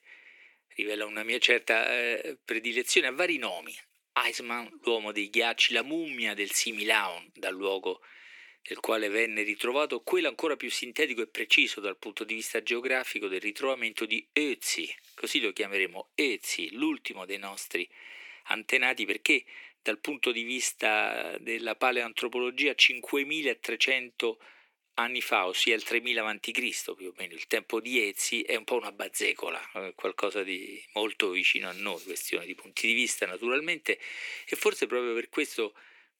rivela una mia certa eh, predilezione, a vari nomi. Heisman, l'uomo dei ghiacci, la mummia del Similaon, dal luogo nel quale venne ritrovato quello ancora più sintetico e preciso dal punto di vista geografico del ritrovamento di Ezzi, così lo chiameremo Ezzi, l'ultimo dei nostri antenati, perché... Dal punto di vista della paleoantropologia, 5300 anni fa, ossia il 3000 a.C. più o meno, il tempo di Ezi è un po' una bazzecola, qualcosa di molto vicino a noi, questione di punti di vista naturalmente, e forse proprio per questo